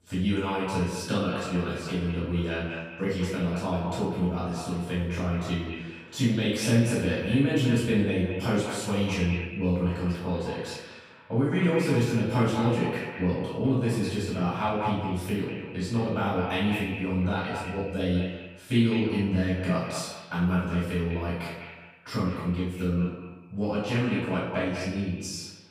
for you and I to stomach, to be honest. Given that we uh, regularly spend our time talking about this sort of thing and trying to to make sense of it. You mentioned us being in a post persuasion world when it comes to politics. Are we really also just in a post logic world? All of this is just about how people feel. It's not about anything beyond that. It's what they feel in their guts and whether they feel like Trump can give them what are generally quite base needs